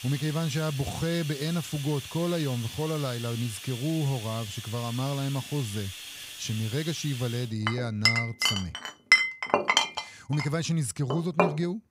ומכיוון שהיה בוכה באין הפוגות כל היום וכל הלילה, נזכרו הוריו שכבר אמר להם החוזה, שמרגע שייוולד יהיה הנער צמא. ומכיוון שנזכרו זאת נרגעו,